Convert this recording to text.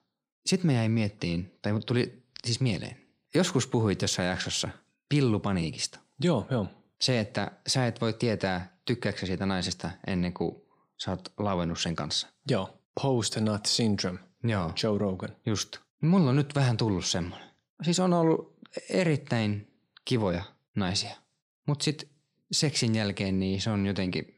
Sitten mä jäin miettiin, tai tuli siis mieleen. Joskus puhuit jossain jaksossa pillupaniikista. Joo, joo. Se, että sä et voi tietää tykkääksä siitä naisesta ennen kuin sä oot sen kanssa. Joo. Post syndrome. Joo. Joe Rogan. Just. Mulla on nyt vähän tullut semmoinen. Siis on ollut erittäin kivoja naisia. Mutta sitten seksin jälkeen niin se on jotenkin